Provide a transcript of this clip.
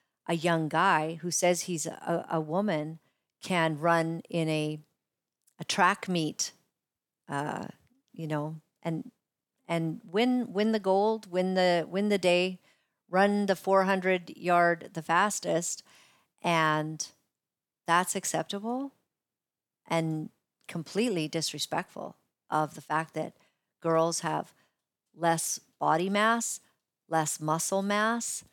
a young guy who says he's a, a woman can run in a, a track meet, uh, you know, and and win, win the gold, win the win the day. Run the 400 yard the fastest, and that's acceptable and completely disrespectful of the fact that girls have less body mass, less muscle mass,